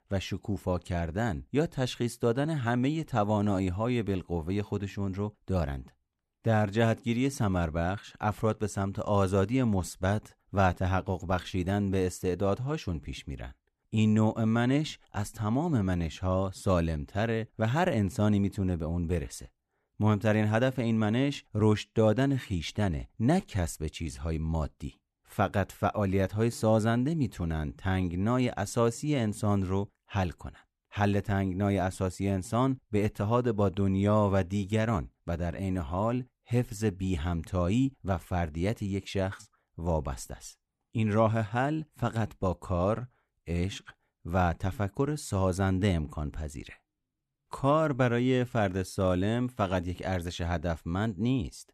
و شکوفا کردن یا تشخیص دادن همه توانایی های بالقوه خودشون رو دارند در جهتگیری سمر بخش، افراد به سمت آزادی مثبت و تحقق بخشیدن به استعدادهاشون پیش میرن این نوع منش از تمام منش ها سالم تره و هر انسانی میتونه به اون برسه مهمترین هدف این منش رشد دادن خویشتنه نه کسب چیزهای مادی فقط فعالیت های سازنده میتونن تنگنای اساسی انسان رو حل کنن حل تنگنای اساسی انسان به اتحاد با دنیا و دیگران و در عین حال حفظ بی همتایی و فردیت یک شخص وابسته است. این راه حل فقط با کار، عشق و تفکر سازنده امکان پذیره. کار برای فرد سالم فقط یک ارزش هدفمند نیست،